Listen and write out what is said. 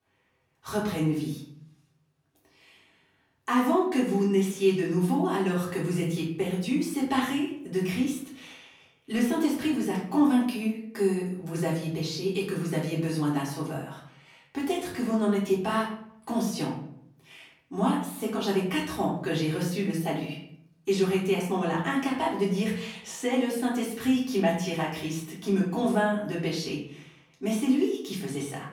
reprennent vie avant que vous naissiez de nouveau alors que vous étiez perdu séparé de christ le saint-esprit vous a convaincu que vous aviez péché et que vous aviez besoin d'un sauveur peut-être que vous n'en étiez pas conscient moi c'est quand j'avais quatre ans que j'ai reçu le salut et j'aurais été à ce moment-là incapable de dire c'est le saint-esprit qui m'attire à christ qui me convainc de pécher mais c'est lui qui faisait ça